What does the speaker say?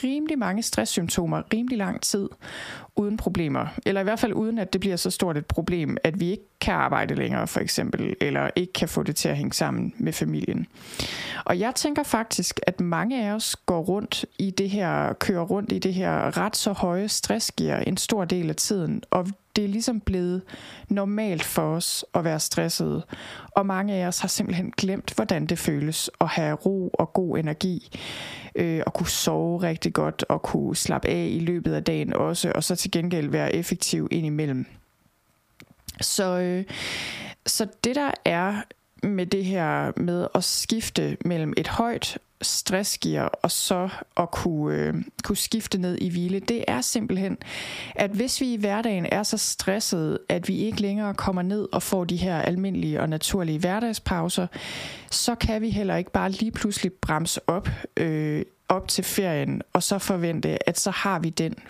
rimelig mange stresssymptomer rimelig lang tid uden problemer. Eller i hvert fald uden, at det bliver så stort et problem, at vi ikke kan arbejde længere for eksempel, eller ikke kan få det til at hænge sammen med familien. Og jeg tænker faktisk, at mange af os går rundt i det her, kører rundt i det her ret så høje stressgear en stor del af tiden, og det er ligesom blevet normalt for os at være stressede og mange af os har simpelthen glemt hvordan det føles at have ro og god energi og øh, kunne sove rigtig godt og kunne slappe af i løbet af dagen også og så til gengæld være effektiv indimellem så øh, så det der er med det her med at skifte mellem et højt stress og så at kunne, øh, kunne skifte ned i hvile, det er simpelthen, at hvis vi i hverdagen er så stresset, at vi ikke længere kommer ned og får de her almindelige og naturlige hverdagspauser, så kan vi heller ikke bare lige pludselig bremse op øh, op til ferien, og så forvente, at så har vi den